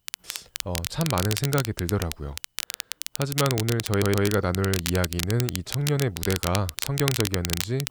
어, 참 많은 생각이 들더라고요. 하지만 오늘 저희가 나눌 이야기는 이 청년의 무대가 성경적이었는지